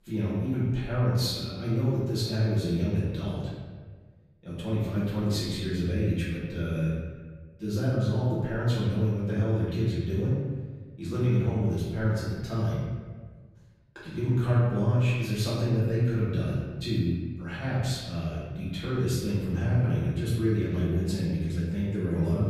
you know even parents. Uh, I know that this guy was a young adult you know, 25, 26 years of age, but uh, does that absolve the parents from knowing what the hell their kids are doing? He's living at home with his parents at the time. To give him carte blanche, is there something that they could have done to perhaps uh, deter this thing from happening? I'm just really at my wits' end because I think there are a lot of